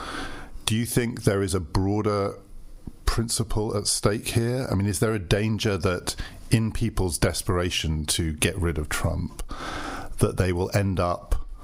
do you think there is a broader principle at stake here? I mean, is there a danger that in people's desperation to get rid of Trump, that they will end up